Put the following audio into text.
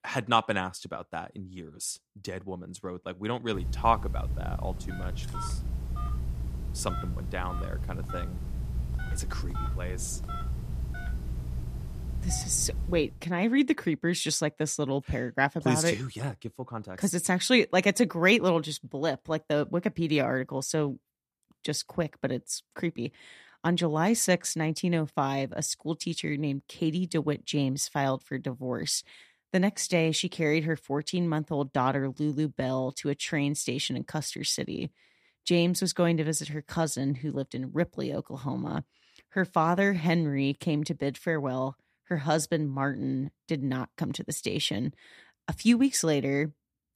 had not been asked about that in years. Dead woman's Road. like we don't really talk about that all too much because something went down there, kind of thing. It's a creepy place. This is so, wait. Can I read the creepers just like this little paragraph about do. it? Yeah, give full context because it's actually like it's a great little just blip, like the Wikipedia article. So just quick, but it's creepy. On July 6, 1905, a school teacher named Katie DeWitt James filed for divorce. The next day, she carried her 14 month old daughter, Lulu Bell, to a train station in Custer City. James was going to visit her cousin, who lived in Ripley, Oklahoma. Her father, Henry, came to bid farewell. Her husband, Martin, did not come to the station. A few weeks later,